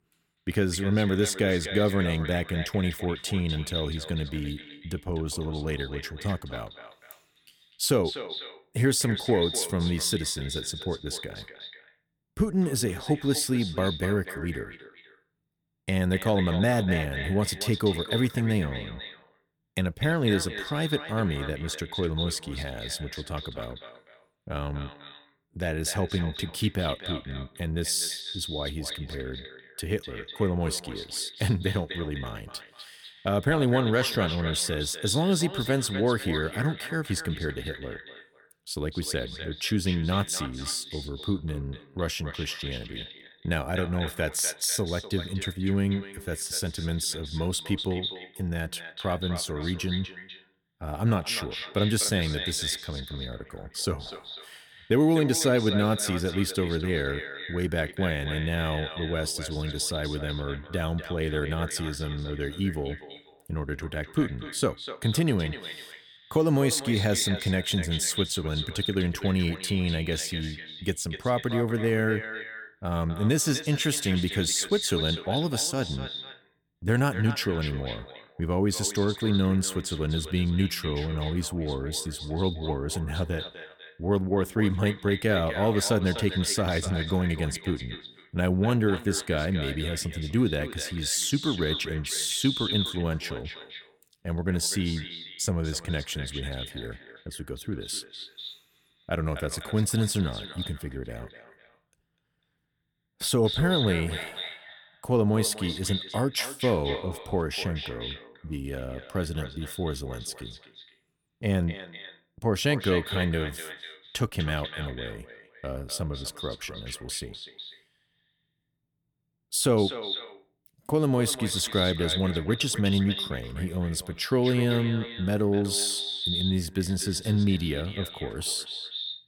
because remember this guy is governing back in 2014 until he's going to be deposed a little later which we'll talk about so here's some quotes from these citizens that support this guy Putin is a hopelessly barbaric leader. And they call him a madman who wants to take over everything they own. And apparently, there's a private army that Mr. Kojlomojski has, which we'll talk about, um, that is helping to keep out Putin. And this is why he's compared to Hitler. Kojlomojski is. And they don't really mind. Uh, apparently, one restaurant owner says, as long as he prevents war here, I don't care if he's compared to Hitler. So, like we said, they're choosing Nazis over Putin and Russian Christianity. Now, I don't know if that's selective interviewing, if that's the sentiments of most people in that province or region. Uh, I'm not sure, but I'm just saying that this is coming from the article. So, they were willing to side with Nazis, at least over there, way back when, and now the West is willing to side with them or downplay their Nazism or their evil in order to attack putin so continuing kolomoisky has some connections in switzerland particularly in 2018 i guess he gets some property over there um, and this is interesting because switzerland all of a sudden they're not neutral anymore we've always historically known switzerland as being neutral in all these wars these world wars and now that world war three might break out all of a sudden they're taking sides and they're going against putin and I wonder if this guy maybe has something to do with that because he's super rich and super influential. And we're going to see some of his connections we have here as we go through this. I don't know if that's a coincidence or not. You can figure it out. So apparently, Kolomoisky is an arch foe of Poroshenko, the uh, president before Zelensky. And Poroshenko kind of took him out in a way, uh, some of his corruption, as we'll see. So, Kolomoisky is described as one of the richest men in Ukraine. He owns petroleum, metals in, in these businesses, and media, of course.